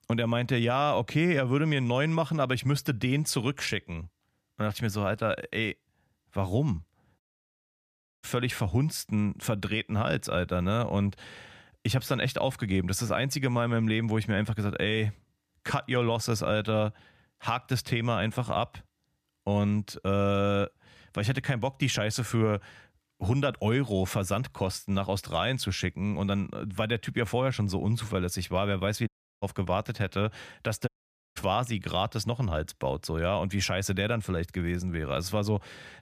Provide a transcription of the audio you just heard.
Und er meinte, ja, okay, er würde mir einen neuen machen, aber ich müsste den zurückschicken. Und dann dachte ich mir so: Alter, ey, warum? völlig verhunzten, verdrehten Hals, Alter, ne? Und ich habe es dann echt aufgegeben. Das ist das einzige Mal in meinem Leben, wo ich mir einfach gesagt ey, cut your losses, Alter. Hakt das Thema einfach ab. Und, äh, weil ich hatte keinen Bock, die Scheiße für. 100 Euro Versandkosten nach Australien zu schicken und dann war der Typ ja vorher schon so unzuverlässig war wer weiß wie darauf gewartet hätte dass der quasi gratis noch ein Hals baut so ja und wie scheiße der dann vielleicht gewesen wäre es war so